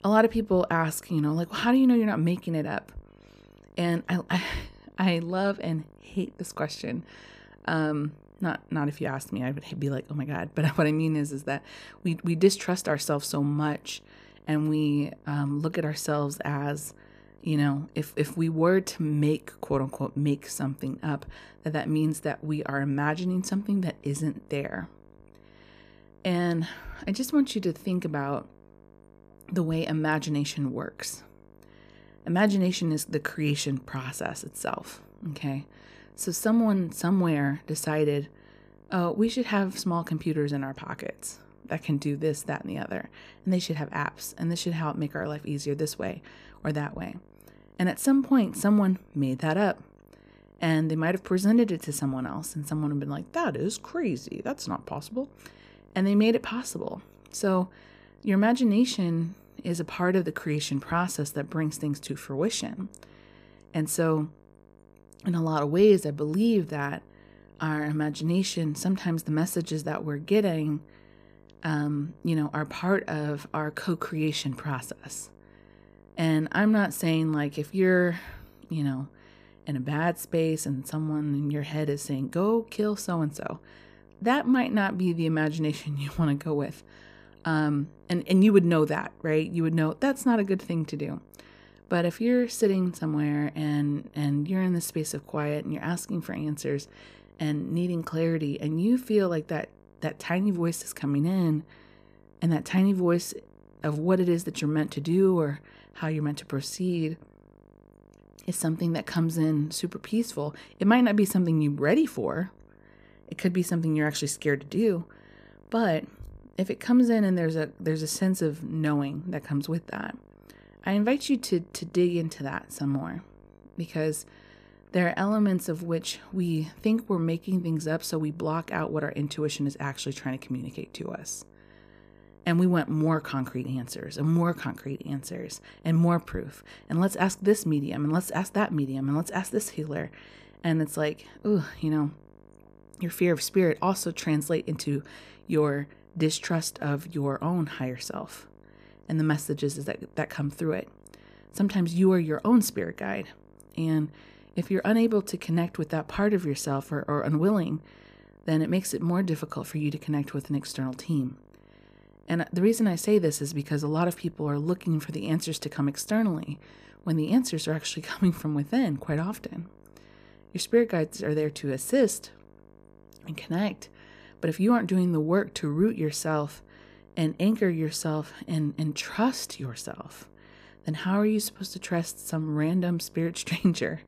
a lot of people ask you know like well, how do you know you're not making it up and i i, I love and hate this question um not not if you asked me i would be like oh my god but what i mean is is that we we distrust ourselves so much and we um, look at ourselves as you know if if we were to make quote unquote make something up that that means that we are imagining something that isn't there and i just want you to think about the way imagination works imagination is the creation process itself okay so someone somewhere decided uh, we should have small computers in our pockets that can do this, that, and the other, and they should have apps, and this should help make our life easier this way or that way. And at some point, someone made that up, and they might have presented it to someone else, and someone have been like, "That is crazy. That's not possible," and they made it possible. So, your imagination is a part of the creation process that brings things to fruition, and so. In a lot of ways, I believe that our imagination, sometimes the messages that we're getting, um, you know, are part of our co-creation process. And I'm not saying like if you're, you know, in a bad space and someone in your head is saying "go kill so and so," that might not be the imagination you want to go with. Um, and and you would know that, right? You would know that's not a good thing to do. But if you're sitting somewhere and, and you're in the space of quiet and you're asking for answers and needing clarity, and you feel like that that tiny voice is coming in, and that tiny voice of what it is that you're meant to do or how you're meant to proceed is something that comes in super peaceful. It might not be something you're ready for. It could be something you're actually scared to do. But if it comes in and theres a, there's a sense of knowing that comes with that i invite you to, to dig into that some more because there are elements of which we think we're making things up so we block out what our intuition is actually trying to communicate to us and we want more concrete answers and more concrete answers and more proof and let's ask this medium and let's ask that medium and let's ask this healer and it's like oh you know your fear of spirit also translate into your distrust of your own higher self and the messages that, that come through it. Sometimes you are your own spirit guide. And if you're unable to connect with that part of yourself or, or unwilling, then it makes it more difficult for you to connect with an external team. And the reason I say this is because a lot of people are looking for the answers to come externally when the answers are actually coming from within quite often. Your spirit guides are there to assist and connect. But if you aren't doing the work to root yourself, and anchor yourself and, and trust yourself then how are you supposed to trust some random spirit stranger